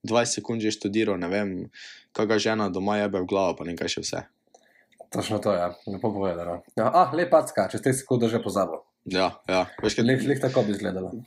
sekund že študiral. Ne vem, kakega žena doma je bežala, pa ne gre še vse. Točno to ja. je, ne bo povedal. Ja. Ah, lepacka, če ste se kdaj že pozabili. Lepacka, če